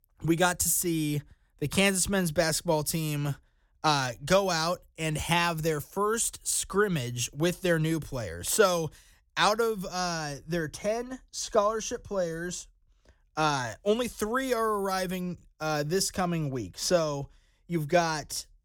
we got to see the Kansas men's basketball team. Uh, go out and have their first scrimmage with their new players. So, out of uh, their 10 scholarship players, uh, only three are arriving uh, this coming week. So, you've got